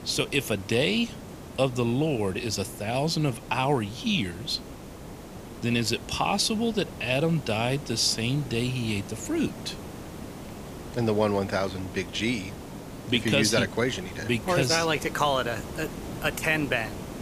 So if a day of the Lord is a thousand of our years, then is it possible that Adam died the same day he ate the fruit? And the one 1,000 big G, because he' use that he, equation, he did. Because, or as I like to call it, a 10-ben. A, a yeah.